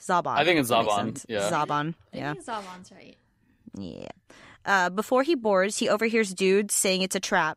Zabon. I think it's Zabon. Yeah. Zabon. Yeah. I think Zabon's right. Yeah. Uh, before he boards, he overhears dudes saying it's a